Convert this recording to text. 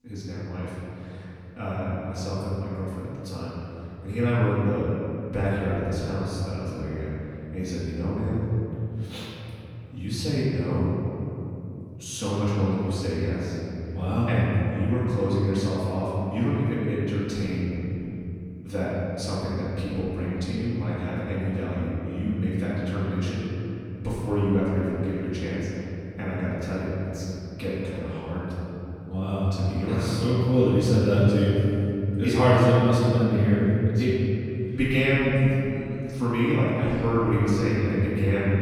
his now wife uh myself and my girlfriend at the time and he and i were in the backyard of this house that I was living in and he said you know man you say no so much more than you say yes Wow and you are closing yourself off you don't even entertain that something that people bring to you might have any value you make that determination before you ever even give it a chance and I got to tell you it's getting kind of hard Wow to be around That's so cool that he said that to you as it, hard as it must have been to hear it's it, began for me like I heard what he was saying and it began